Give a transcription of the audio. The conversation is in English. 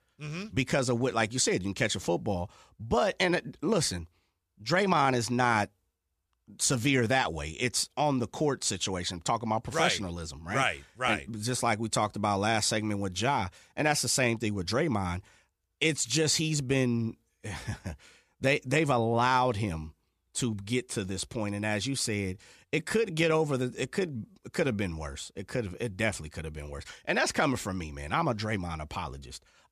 mm-hmm. because of what like you said, you can catch a football. But and it, listen, Draymond is not severe that way. It's on the court situation, I'm talking about professionalism, right? Right, right. right. Just like we talked about last segment with Ja. And that's the same thing with Draymond. It's just he's been they they've allowed him to get to this point and as you said it could get over the it could it could have been worse it could have it definitely could have been worse and that's coming from me man i'm a Draymond apologist